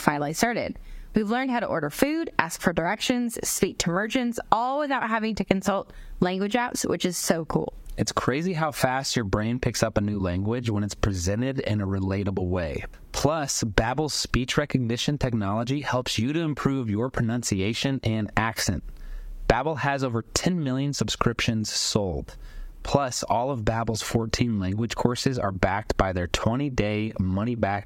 finally started. We've learned how to order food, ask for directions, speak to merchants, all without having to consult language apps, which is so cool. It's crazy how fast your brain picks up a new language when it's presented in a relatable way. Plus, Babel's speech recognition technology helps you to improve your pronunciation and accent. Babel has over 10 million subscriptions sold. Plus, all of Babel's 14 language courses are backed by their 20 day money back